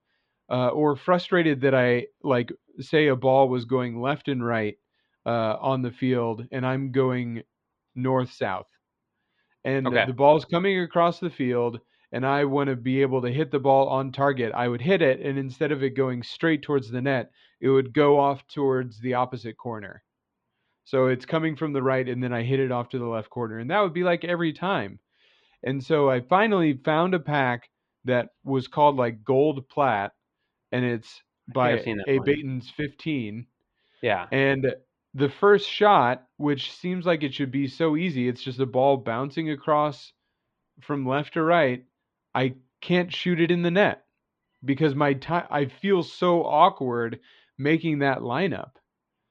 uh, or frustrated that i like say a ball was going left and right Uh, On the field, and I'm going north south. And the ball's coming across the field, and I want to be able to hit the ball on target. I would hit it, and instead of it going straight towards the net, it would go off towards the opposite corner. So it's coming from the right, and then I hit it off to the left corner. And that would be like every time. And so I finally found a pack that was called like Gold Plat, and it's by a a Baton's 15. Yeah. And The first shot, which seems like it should be so easy, it's just a ball bouncing across from left to right. I can't shoot it in the net because my time I feel so awkward making that lineup.